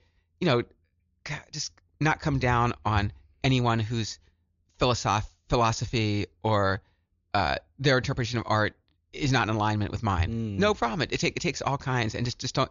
you know, just not come down on anyone whose philosoph- philosophy or uh, their interpretation of art is not in alignment with mine. Mm. No problem. It takes it takes all kinds, and just,